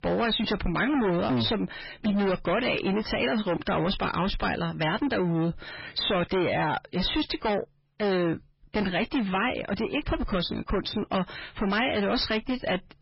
borgere, synes jeg, på mange måder, mm. som vi nyder godt af inde i rum, der også bare afspejler verden derude. Så det er, jeg synes, det går øh, den rigtige vej, og det er ikke på bekostning af kunsten. Og for mig er det også rigtigt, at